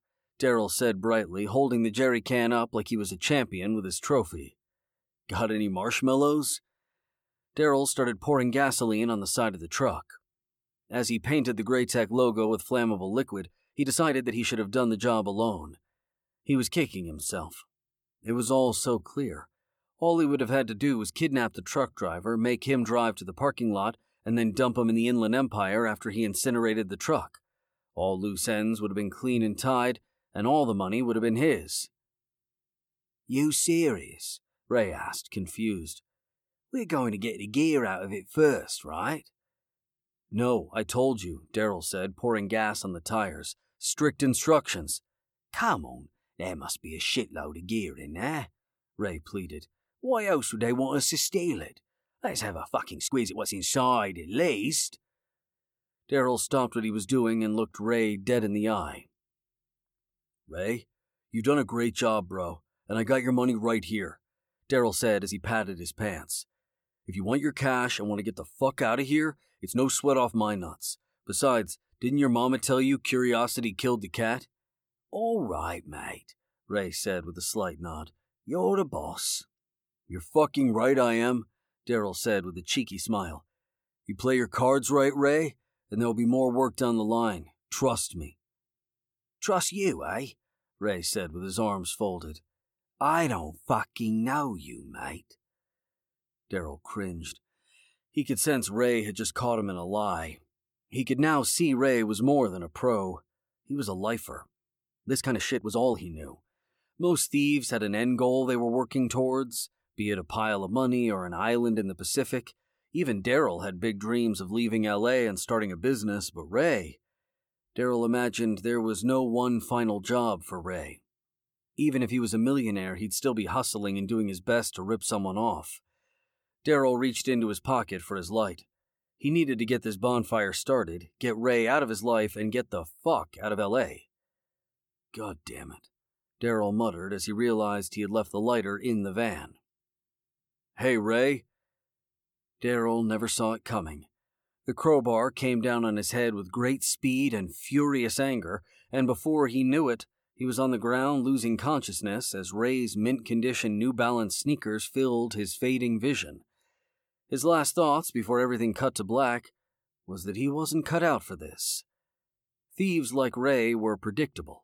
Darrell said brightly, holding the jerry can up like he was a champion with his trophy. Got any marshmallows? Daryl started pouring gasoline on the side of the truck. As he painted the Graytech logo with flammable liquid, he decided that he should have done the job alone. He was kicking himself. It was all so clear. All he would have had to do was kidnap the truck driver, make him drive to the parking lot, and then dump him in the Inland Empire after he incinerated the truck. All loose ends would have been clean and tied, and all the money would have been his. You serious? Ray asked, confused we're going to get the gear out of it first right. no i told you darrell said pouring gas on the tires strict instructions come on there must be a shitload of gear in there ray pleaded why else would they want us to steal it let's have a fucking squeeze at what's inside at least. darrell stopped what he was doing and looked ray dead in the eye ray you've done a great job bro and i got your money right here. Daryl said as he patted his pants. If you want your cash and want to get the fuck out of here, it's no sweat off my nuts. Besides, didn't your mama tell you curiosity killed the cat? All right, mate, Ray said with a slight nod. You're the boss. You're fucking right, I am, Daryl said with a cheeky smile. You play your cards right, Ray, and there'll be more work down the line. Trust me. Trust you, eh? Ray said with his arms folded. I don't fucking know you, mate. Daryl cringed. He could sense Ray had just caught him in a lie. He could now see Ray was more than a pro, he was a lifer. This kind of shit was all he knew. Most thieves had an end goal they were working towards, be it a pile of money or an island in the Pacific. Even Daryl had big dreams of leaving LA and starting a business, but Ray. Daryl imagined there was no one final job for Ray even if he was a millionaire he'd still be hustling and doing his best to rip someone off daryl reached into his pocket for his light he needed to get this bonfire started get ray out of his life and get the fuck out of la. god damn it daryl muttered as he realized he had left the lighter in the van hey ray darrell never saw it coming the crowbar came down on his head with great speed and furious anger and before he knew it. He was on the ground, losing consciousness as Ray's mint conditioned New Balance sneakers filled his fading vision. His last thoughts, before everything cut to black, was that he wasn't cut out for this. Thieves like Ray were predictable,